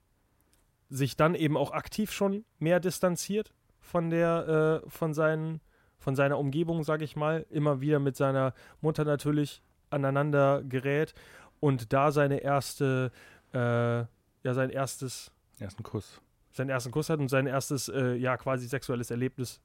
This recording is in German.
sich dann eben auch aktiv schon mehr distanziert von der, äh, von seinen von seiner Umgebung, sage ich mal, immer wieder mit seiner Mutter natürlich aneinander gerät und da seine erste, äh, ja sein erstes, ersten Kuss, sein ersten Kuss hat und sein erstes, äh, ja quasi sexuelles Erlebnis